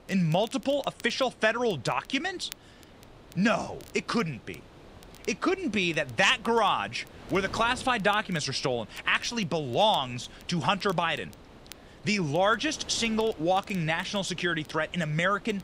in multiple official federal documents? No, it couldn't be it couldn't be that that garage where the classified documents are stolen actually belongs to hunter biden the largest single walking national security threat in american